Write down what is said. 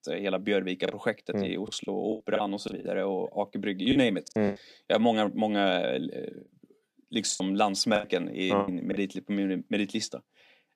hela Björvika projektet mm. i Oslo, operan och så vidare och Akerbrygge, you name it. Mm. Jag har många, många, liksom landsmärken på oh. min meritlista.